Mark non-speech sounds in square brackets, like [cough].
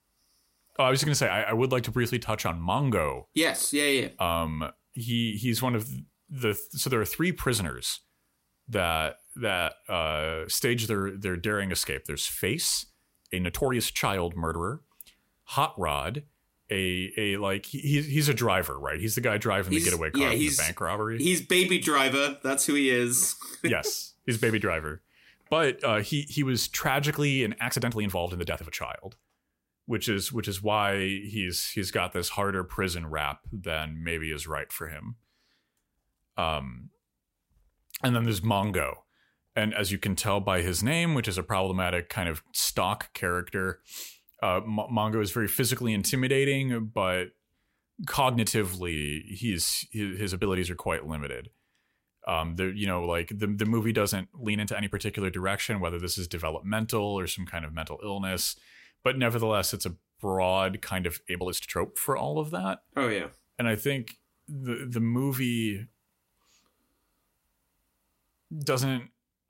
on, go on. Oh, I was gonna say I, I would like to briefly touch on Mongo. Yes, yeah, yeah. Um, he he's one of the. the so there are three prisoners that that uh, stage their their daring escape. There's Face, a notorious child murderer. Hot Rod, a a like he's he's a driver, right? He's the guy driving he's, the getaway car in yeah, the bank robbery. He's Baby Driver. That's who he is. [laughs] yes, he's Baby Driver. But uh, he, he was tragically and accidentally involved in the death of a child, which is which is why he's he's got this harder prison rap than maybe is right for him. Um, and then there's Mongo, and as you can tell by his name, which is a problematic kind of stock character, uh, M- Mongo is very physically intimidating, but cognitively he's his, his abilities are quite limited. Um, the, you know, like the, the movie doesn't lean into any particular direction, whether this is developmental or some kind of mental illness. But nevertheless, it's a broad kind of ableist trope for all of that. Oh, yeah. And I think the, the movie doesn't